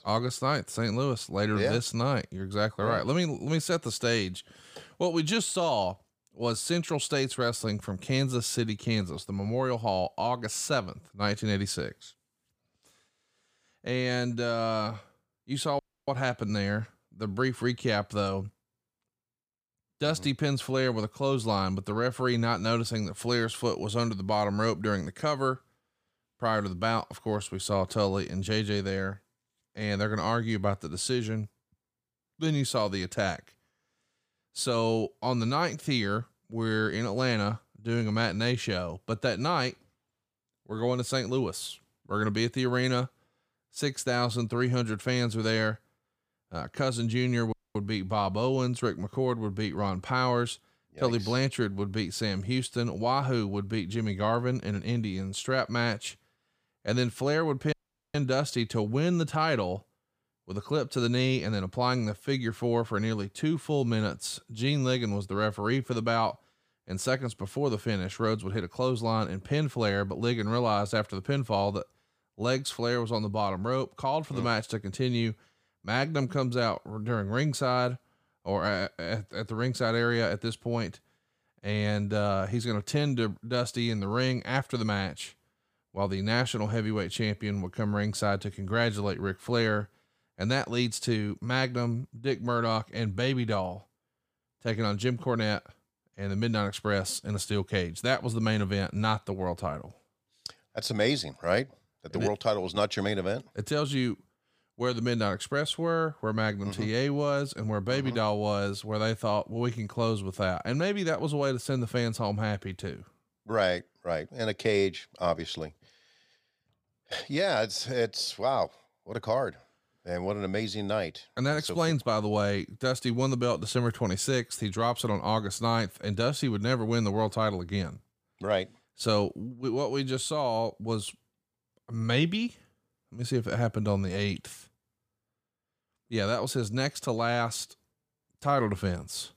August 9th, St. Louis. Later yeah. this night. You're exactly yeah. right. Let me let me set the stage. What we just saw was Central States Wrestling from Kansas City, Kansas, the Memorial Hall, August seventh, nineteen eighty six, and uh, you saw what happened there. The brief recap though. Dusty pins Flair with a clothesline, but the referee not noticing that Flair's foot was under the bottom rope during the cover. Prior to the bout, of course, we saw Tully and JJ there. And they're going to argue about the decision. Then you saw the attack. So on the ninth year, we're in Atlanta doing a matinee show. But that night, we're going to St. Louis. We're going to be at the arena. Six thousand three hundred fans are there. Uh, Cousin Junior would beat Bob Owens. Rick McCord would beat Ron Powers. Yikes. Tully Blanchard would beat Sam Houston. Wahoo would beat Jimmy Garvin in an Indian Strap match, and then Flair would pin Dusty to win the title, with a clip to the knee and then applying the Figure Four for nearly two full minutes. Gene Ligon was the referee for the bout, and seconds before the finish, Rhodes would hit a clothesline and pin Flair, but Ligon realized after the pinfall that legs Flair was on the bottom rope, called for oh. the match to continue. Magnum comes out during ringside, or at, at, at the ringside area at this point, and uh, he's going to tend to Dusty in the ring after the match, while the National Heavyweight Champion will come ringside to congratulate Ric Flair, and that leads to Magnum, Dick Murdoch, and Baby Doll taking on Jim Cornette and the Midnight Express in a steel cage. That was the main event, not the world title. That's amazing, right? That the and world it, title was not your main event. It tells you. Where the Midnight Express were, where Magnum mm-hmm. TA was, and where Baby mm-hmm. Doll was, where they thought, well, we can close with that. And maybe that was a way to send the fans home happy too. Right, right. In a cage, obviously. yeah, it's, it's, wow, what a card. And what an amazing night. And that so explains, fun. by the way, Dusty won the belt December 26th. He drops it on August 9th, and Dusty would never win the world title again. Right. So we, what we just saw was maybe. Let me see if it happened on the eighth. Yeah, that was his next to last title defense.